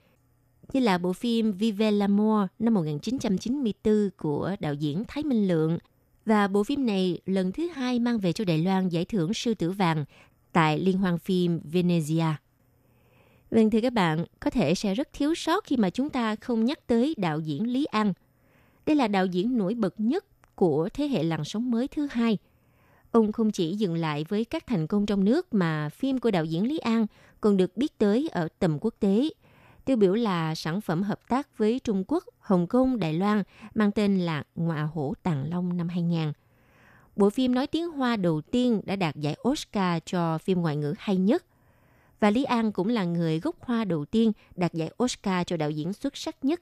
Như là bộ phim Vive mort năm 1994 của đạo diễn Thái Minh Lượng, và bộ phim này lần thứ hai mang về cho Đài Loan giải thưởng Sư Tử Vàng tại Liên hoan phim Venezia. Vâng thưa các bạn, có thể sẽ rất thiếu sót khi mà chúng ta không nhắc tới đạo diễn Lý An. Đây là đạo diễn nổi bật nhất của thế hệ làn sóng mới thứ hai. Ông không chỉ dừng lại với các thành công trong nước mà phim của đạo diễn Lý An còn được biết tới ở tầm quốc tế tiêu biểu là sản phẩm hợp tác với Trung Quốc, Hồng Kông, Đài Loan, mang tên là Ngoạ Hổ Tàng Long năm 2000. Bộ phim nói tiếng Hoa đầu tiên đã đạt giải Oscar cho phim ngoại ngữ hay nhất. Và Lý An cũng là người gốc Hoa đầu tiên đạt giải Oscar cho đạo diễn xuất sắc